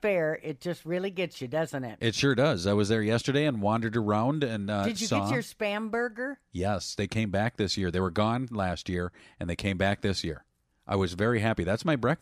fair, it just really gets you, doesn't it? It sure does. I was there yesterday and wandered around and uh did you saw... get your spam burger? Yes, they came back this year. They were gone last year and they came back this year. I was very happy. That's my